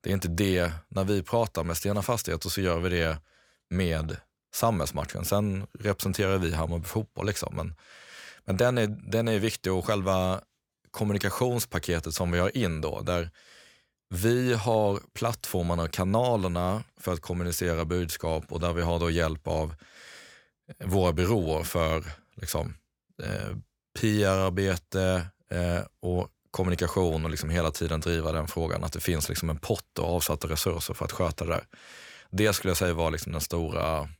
det är inte det, när vi pratar med Stena fastigheter och så gör vi det med samhällsmatchen. Sen representerar vi Hammarby fotboll, liksom. men, men den, är, den är viktig och själva kommunikationspaketet som vi har in då, där vi har plattformarna och kanalerna för att kommunicera budskap och där vi har då hjälp av våra byråer för liksom, eh, PR-arbete eh, och kommunikation och liksom hela tiden driva den frågan, att det finns liksom en pott och avsatta resurser för att sköta det där. Det skulle jag säga var liksom den stora,